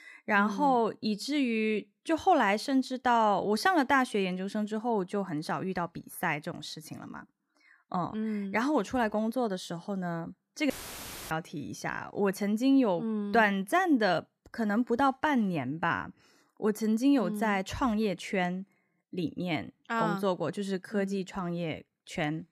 然后以至于就后来，甚至到我上了大学研究生之后，就很少遇到比赛这种事情了嘛、哦。嗯然后我出来工作的时候呢，这个要提一下。我曾经有短暂的，可能不到半年吧，我曾经有在创业圈里面工作过，就是科技创业圈